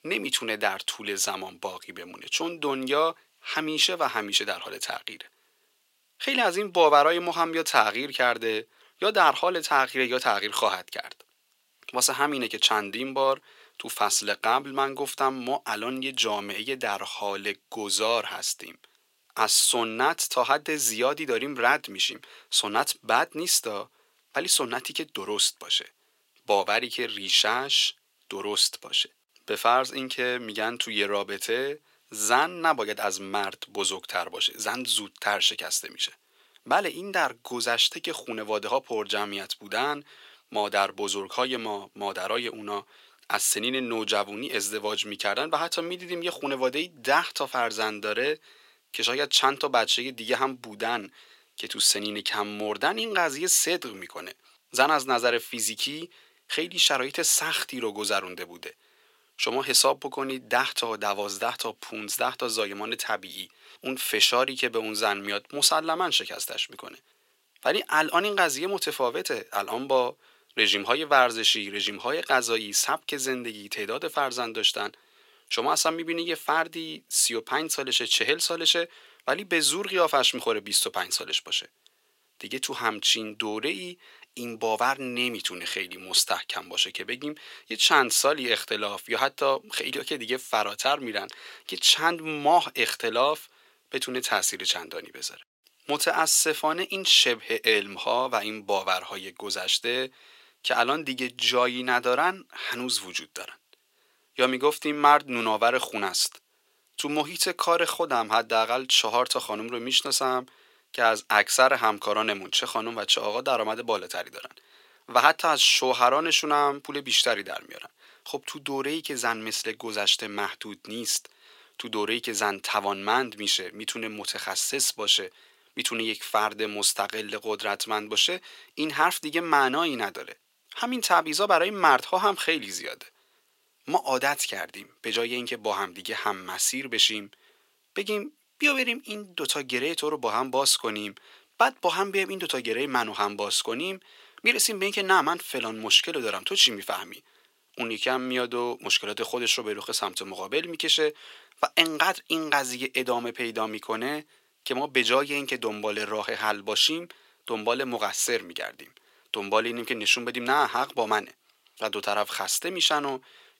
نمی تونه در طول زمان باقی بمونه چون دنیا همیشه و همیشه در حال تغییره خیلی از این باورهای ما هم یا تغییر کرده یا در حال تغییره یا تغییر خواهد کرد واسه همینه که چندین بار تو فصل قبل من گفتم ما الان یه جامعه در حال گذار هستیم از سنت تا حد زیادی داریم رد میشیم سنت بد نیست ولی سنتی که درست باشه باوری که ریشش درست باشه به فرض این که میگن توی رابطه زن نباید از مرد بزرگتر باشه زن زودتر شکسته میشه بله این در گذشته که خونواده ها پر جمعیت بودن مادر بزرگ های ما مادرای اونا از سنین نوجوانی ازدواج میکردن و حتی میدیدیم یه خانواده 10 تا فرزند داره که شاید چند تا بچه دیگه هم بودن که تو سنین کم مردن این قضیه صدق میکنه زن از نظر فیزیکی خیلی شرایط سختی رو گذرونده بوده شما حساب بکنید 10 تا دوازده تا 15 تا زایمان طبیعی اون فشاری که به اون زن میاد مسلما شکستش میکنه ولی الان این قضیه متفاوته الان با رژیم های ورزشی، رژیم های غذایی، سبک زندگی، تعداد فرزند داشتن. شما اصلا میبینی یه فردی 35 سالشه، 40 سالشه ولی به زور قیافش میخوره 25 سالش باشه. دیگه تو همچین دوره ای این باور نمیتونه خیلی مستحکم باشه که بگیم یه چند سالی اختلاف یا حتی خیلی ها که دیگه فراتر میرن که چند ماه اختلاف بتونه تأثیر چندانی بذاره. متاسفانه این شبه علم و این باورهای گذشته که الان دیگه جایی ندارن هنوز وجود دارن یا میگفتیم مرد نوناور خون است تو محیط کار خودم حداقل چهار تا خانم رو میشناسم که از اکثر همکارانمون چه خانم و چه آقا درآمد بالاتری دارن و حتی از شوهرانشونم پول بیشتری در میارن خب تو دوره که زن مثل گذشته محدود نیست تو دوره که زن توانمند میشه میتونه متخصص باشه میتونه یک فرد مستقل قدرتمند باشه این حرف دیگه معنایی نداره همین تعویضا برای مردها هم خیلی زیاده ما عادت کردیم به جای اینکه با هم دیگه هم مسیر بشیم بگیم بیا بریم این دوتا گره تو رو با هم باز کنیم بعد با هم بیایم این دوتا گره منو هم باز کنیم میرسیم به اینکه نه من فلان مشکل رو دارم تو چی میفهمی اون یکم میاد و مشکلات خودش رو به رخ سمت مقابل میکشه و انقدر این قضیه ادامه پیدا میکنه که ما به جای اینکه دنبال راه حل باشیم دنبال مقصر میگردیم دنبال اینیم که نشون بدیم نه حق با منه و دو طرف خسته میشن و